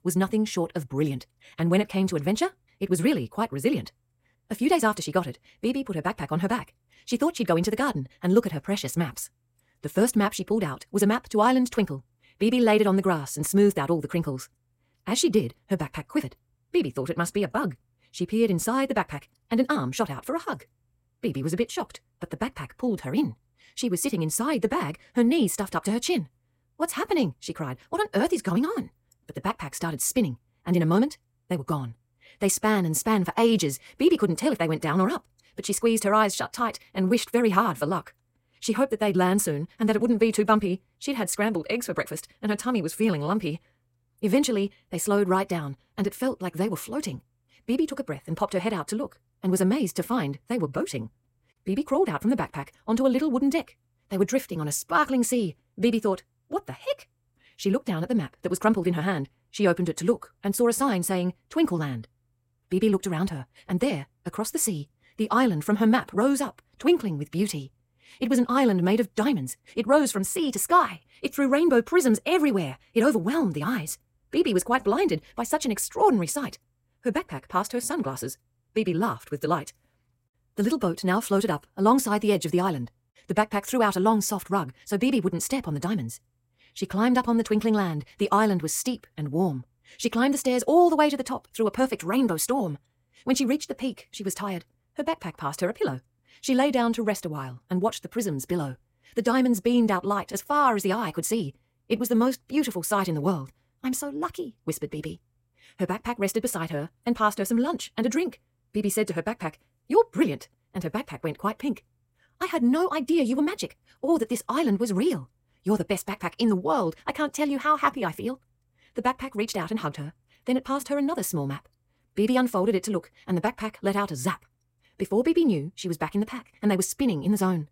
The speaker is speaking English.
was nothing short of brilliant and when it came to adventure it was really quite resilient a few days after she got it, Bibi put her backpack on her back. She thought she'd go into the garden and look at her precious maps. The first map she pulled out was a map to Island Twinkle. Bibi laid it on the grass and smoothed out all the crinkles. As she did, her backpack quivered. Bibi thought it must be a bug. She peered inside the backpack and an arm shot out for a hug. Bibi was a bit shocked, but the backpack pulled her in. She was sitting inside the bag, her knees stuffed up to her chin. What's happening? she cried. What on earth is going on? But the backpack started spinning, and in a moment they were gone. They span and span for ages. Bibi couldn't tell if they went down or up. But she squeezed her eyes shut tight and wished very hard for luck. She hoped that they'd land soon and that it wouldn't be too bumpy. She'd had scrambled eggs for breakfast and her tummy was feeling lumpy. Eventually, they slowed right down and it felt like they were floating. Bibi took a breath and popped her head out to look and was amazed to find they were boating. Bibi crawled out from the backpack onto a little wooden deck they were drifting on a sparkling sea bibi thought what the heck she looked down at the map that was crumpled in her hand she opened it to look and saw a sign saying twinkleland bibi looked around her and there across the sea the island from her map rose up twinkling with beauty it was an island made of diamonds it rose from sea to sky it threw rainbow prisms everywhere it overwhelmed the eyes bibi was quite blinded by such an extraordinary sight her backpack passed her sunglasses bibi laughed with delight. the little boat now floated up alongside the edge of the island the backpack threw out a long soft rug so bibi wouldn't step on the diamonds. She climbed up on the twinkling land. The island was steep and warm. She climbed the stairs all the way to the top through a perfect rainbow storm. When she reached the peak, she was tired. Her backpack passed her a pillow. She lay down to rest a while and watched the prisms billow. The diamonds beamed out light as far as the eye could see. It was the most beautiful sight in the world. I'm so lucky! Whispered Beebe. Her backpack rested beside her and passed her some lunch and a drink. Beebe said to her backpack, You're brilliant! And her backpack went quite pink. I had no idea you were magic or that this island was real. You're the best backpack in the world. I can't tell you how happy I feel. The backpack reached out and hugged her. Then it passed her another small map. Beebe unfolded it to look, and the backpack let out a zap. Before Beebe knew, she was back in the pack, and they were spinning in the zone.